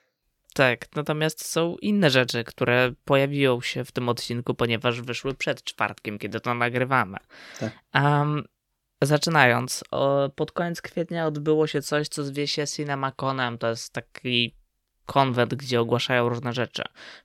Tak, natomiast są inne rzeczy, które pojawiły się w tym odcinku, ponieważ wyszły przed czwartkiem, kiedy to nagrywamy. Tak. Um, zaczynając, o, pod koniec kwietnia odbyło się coś, co zwie się Cinemaconem. To jest taki konwent, gdzie ogłaszają różne rzeczy.